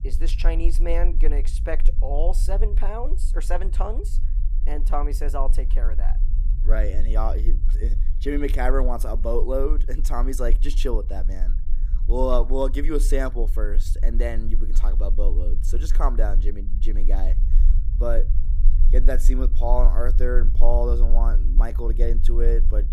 is this Chinese man gonna expect all seven pounds or seven tons? And Tommy says, "I'll take care of that." Right, and he, he, Jimmy McCavern wants a boatload, and Tommy's like, "Just chill with that, man. We'll, uh, we'll give you a sample first, and then we can talk about boatloads." So just calm down, Jimmy, Jimmy guy. But get that scene with Paul and Arthur, and Paul doesn't want Michael to get into it, but